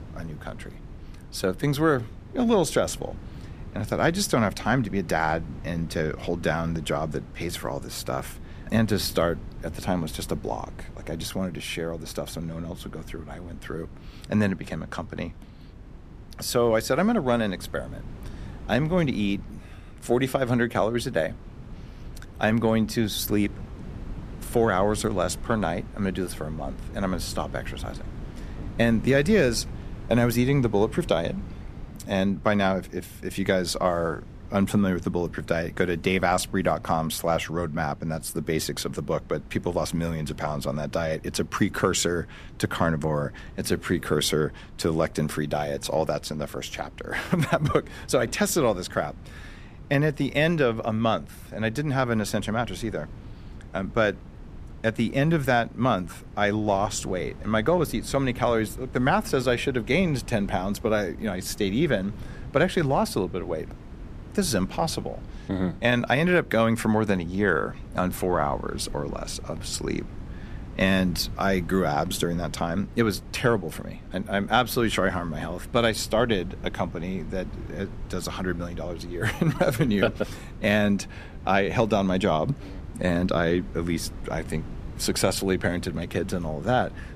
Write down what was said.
a new country. So things were. A little stressful. And I thought, I just don't have time to be a dad and to hold down the job that pays for all this stuff. And to start at the time was just a blog. Like I just wanted to share all the stuff so no one else would go through what I went through. And then it became a company. So I said, I'm gonna run an experiment. I'm going to eat forty five hundred calories a day. I'm going to sleep four hours or less per night. I'm going to do this for a month, and I'm going to stop exercising. Hmm. And the idea is, and I was eating the bulletproof diet and by now if, if, if you guys are unfamiliar with the bulletproof diet go to daveasprey.com slash roadmap and that's the basics of the book but people lost millions of pounds on that diet it's a precursor to carnivore it's a precursor to lectin-free diets all that's in the first chapter of that book so i tested all this crap and at the end of a month and i didn't have an essential mattress either um, but at the end of that month, I lost weight. And my goal was to eat so many calories. Look, the math says I should have gained 10 pounds, but I, you know, I stayed even, but I actually lost a little bit of weight. This is impossible. Mm-hmm. And I ended up going for more than a year on four hours or less of sleep. And I grew abs during that time. It was terrible for me. I'm absolutely sure I harmed my health, but I started a company that does $100 million a year in revenue. and I held down my job. And I, at least, I think, successfully parented my kids and all of that.